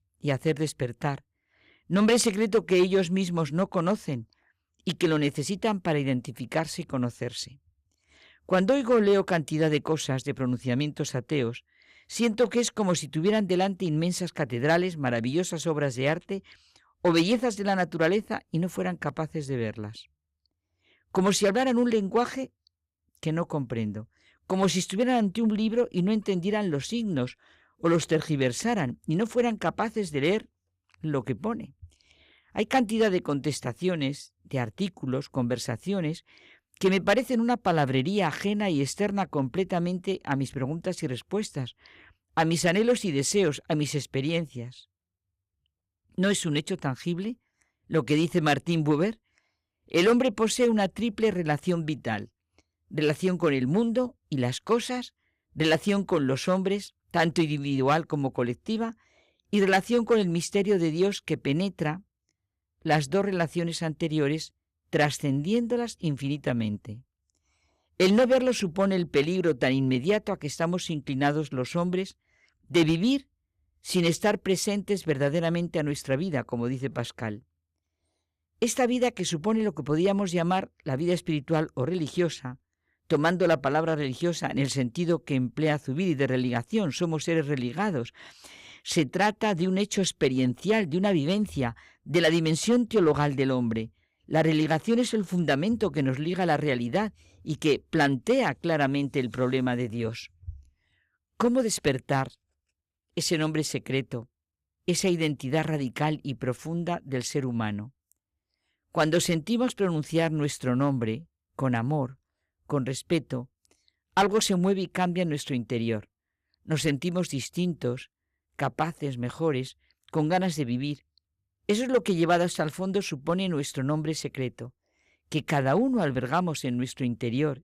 y hacer despertar, nombre secreto que ellos mismos no conocen y que lo necesitan para identificarse y conocerse. Cuando oigo o leo cantidad de cosas de pronunciamientos ateos, siento que es como si tuvieran delante inmensas catedrales, maravillosas obras de arte o bellezas de la naturaleza y no fueran capaces de verlas. Como si hablaran un lenguaje que no comprendo, como si estuvieran ante un libro y no entendieran los signos, o los tergiversaran y no fueran capaces de leer lo que pone. Hay cantidad de contestaciones, de artículos, conversaciones, que me parecen una palabrería ajena y externa completamente a mis preguntas y respuestas, a mis anhelos y deseos, a mis experiencias. ¿No es un hecho tangible lo que dice Martín Buber? El hombre posee una triple relación vital, relación con el mundo y las cosas, relación con los hombres, tanto individual como colectiva, y relación con el misterio de Dios que penetra las dos relaciones anteriores trascendiéndolas infinitamente. El no verlo supone el peligro tan inmediato a que estamos inclinados los hombres de vivir sin estar presentes verdaderamente a nuestra vida, como dice Pascal. Esta vida que supone lo que podríamos llamar la vida espiritual o religiosa, tomando la palabra religiosa en el sentido que emplea Zubiri de religación, somos seres religados, se trata de un hecho experiencial, de una vivencia, de la dimensión teologal del hombre. La religación es el fundamento que nos liga a la realidad y que plantea claramente el problema de Dios. ¿Cómo despertar ese nombre secreto, esa identidad radical y profunda del ser humano? Cuando sentimos pronunciar nuestro nombre, con amor, con respeto, algo se mueve y cambia en nuestro interior. Nos sentimos distintos, capaces, mejores, con ganas de vivir. Eso es lo que llevado hasta el fondo supone nuestro nombre secreto, que cada uno albergamos en nuestro interior